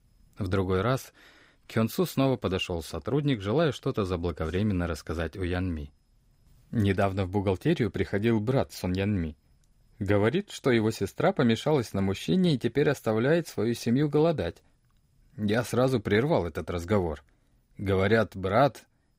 В другой раз Хёнсу снова подошел сотрудник, желая что-то заблаговременно рассказать о Ян Ми. Недавно в бухгалтерию приходил брат Сон Ян Ми. Говорит, что его сестра помешалась на мужчине и теперь оставляет свою семью голодать. Я сразу прервал этот разговор. Говорят, брат